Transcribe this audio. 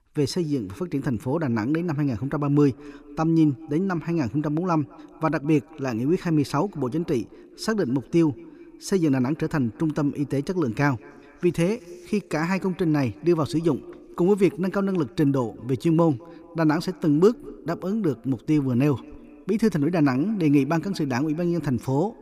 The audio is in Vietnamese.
về xây dựng và phát triển thành phố Đà Nẵng đến năm 2030, tầm nhìn đến năm 2045 và đặc biệt là nghị quyết 26 của Bộ Chính trị xác định mục tiêu xây dựng Đà Nẵng trở thành trung tâm y tế chất lượng cao vì thế khi cả hai công trình này đưa vào sử dụng cùng với việc nâng cao năng lực trình độ về chuyên môn, đà nẵng sẽ từng bước đáp ứng được mục tiêu vừa nêu. Bí thư thành ủy đà nẵng đề nghị ban cán sự đảng ủy ban nhân thành phố,